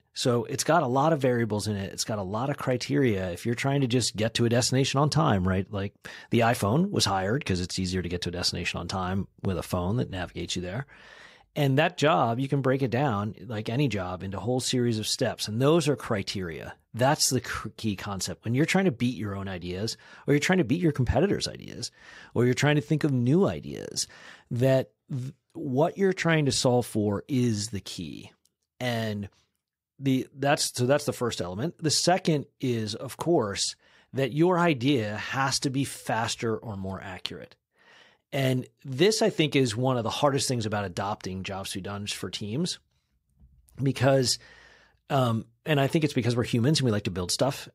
so it's got a lot of variables in it it's got a lot of criteria if you're trying to just get to a destination on time right like the iphone was hired because it's easier to get to a destination on time with a phone that navigates you there and that job, you can break it down like any job into a whole series of steps. And those are criteria. That's the key concept when you're trying to beat your own ideas or you're trying to beat your competitors ideas or you're trying to think of new ideas that th- what you're trying to solve for is the key. And the, that's, so that's the first element. The second is, of course, that your idea has to be faster or more accurate and this i think is one of the hardest things about adopting jobs to done for teams because um and i think it's because we're humans and we like to build stuff